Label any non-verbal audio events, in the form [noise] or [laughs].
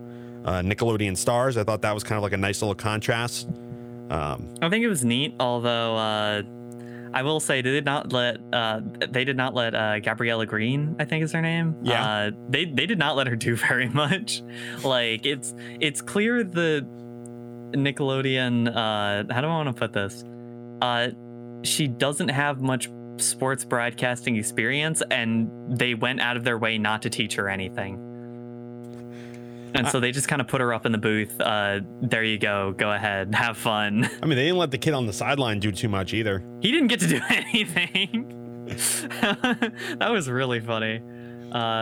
Uh, Nickelodeon stars. I thought that was kind of like a nice little contrast. Um. I think it was neat, although uh, I will say they did not let uh, they did not let uh, Gabriella Green, I think is her name yeah uh, they they did not let her do very much. [laughs] like it's it's clear the Nickelodeon uh, how do I want to put this? Uh, she doesn't have much sports broadcasting experience, and they went out of their way not to teach her anything. And so they just kind of put her up in the booth. Uh, there you go. Go ahead. Have fun. I mean, they didn't let the kid on the sideline do too much either. [laughs] he didn't get to do anything. [laughs] that was really funny. Uh, he